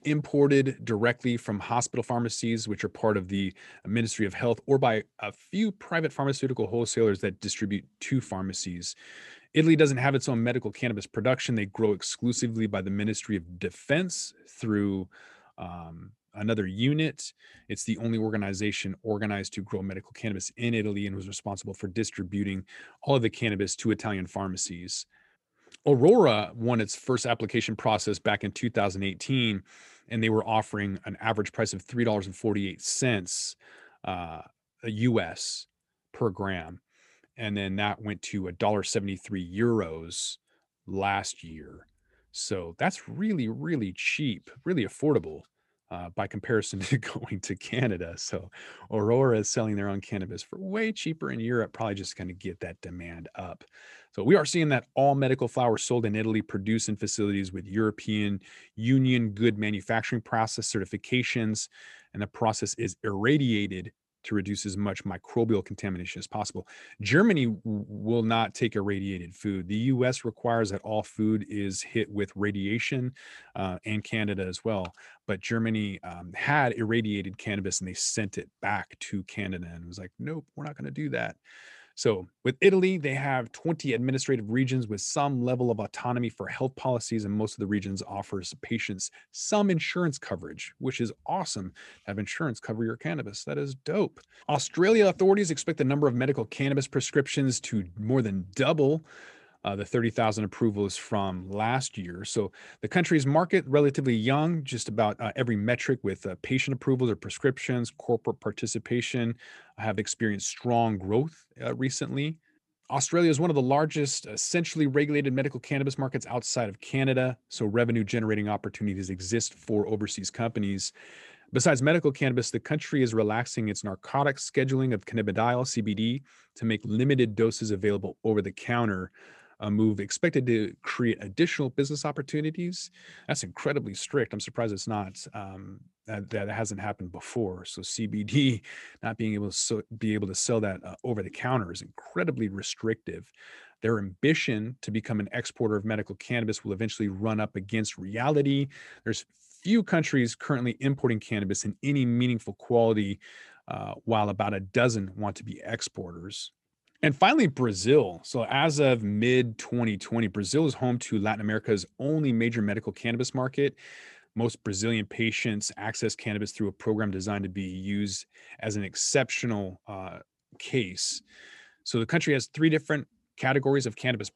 imported directly from hospital pharmacies which are part of the ministry of health or by a few private pharmaceutical wholesalers that distribute to pharmacies italy doesn't have its own medical cannabis production they grow exclusively by the ministry of defense through um, another unit it's the only organization organized to grow medical cannabis in italy and was responsible for distributing all of the cannabis to italian pharmacies aurora won its first application process back in 2018 and they were offering an average price of $3.48 a uh, us per gram and then that went to $1.73 euros last year so that's really really cheap really affordable uh, by comparison to going to Canada. So, Aurora is selling their own cannabis for way cheaper in Europe, probably just going to get that demand up. So, we are seeing that all medical flowers sold in Italy produce in facilities with European Union good manufacturing process certifications, and the process is irradiated. To reduce as much microbial contamination as possible, Germany w- will not take irradiated food. The US requires that all food is hit with radiation, uh, and Canada as well. But Germany um, had irradiated cannabis and they sent it back to Canada and was like, nope, we're not going to do that so with italy they have 20 administrative regions with some level of autonomy for health policies and most of the regions offers patients some insurance coverage which is awesome have insurance cover your cannabis that is dope australia authorities expect the number of medical cannabis prescriptions to more than double uh, the 30,000 approvals from last year. so the country's market relatively young. just about uh, every metric with uh, patient approvals or prescriptions, corporate participation uh, have experienced strong growth uh, recently. australia is one of the largest essentially uh, regulated medical cannabis markets outside of canada. so revenue generating opportunities exist for overseas companies. besides medical cannabis, the country is relaxing its narcotics scheduling of cannabidiol cbd to make limited doses available over the counter. A move expected to create additional business opportunities. That's incredibly strict. I'm surprised it's not um, that, that hasn't happened before. So CBD not being able to so, be able to sell that uh, over the counter is incredibly restrictive. Their ambition to become an exporter of medical cannabis will eventually run up against reality. There's few countries currently importing cannabis in any meaningful quality, uh, while about a dozen want to be exporters. And finally, Brazil. So, as of mid 2020, Brazil is home to Latin America's only major medical cannabis market. Most Brazilian patients access cannabis through a program designed to be used as an exceptional uh, case. So, the country has three different categories of cannabis